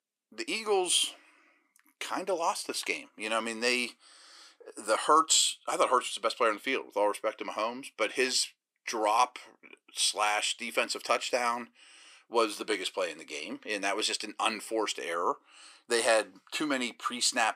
the Eagles kind of lost this game. You know, I mean, they, the Hurts, I thought Hurts was the best player on the field with all respect to Mahomes, but his drop slash defensive touchdown was the biggest play in the game. And that was just an unforced error. They had too many pre snap